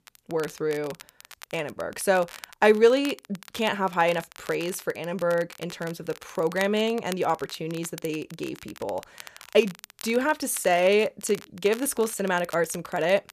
were through annenberg so i really can't have high enough praise for annenberg in terms of the programming and the opportunities that they gave people i do have to say to give the school cinematic arts some credit